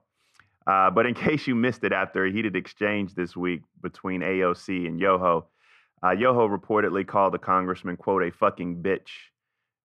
but in case you missed it after a heated exchange this week between AOC and Yoho, uh, Yoho reportedly called the congressman, quote, a fucking bitch.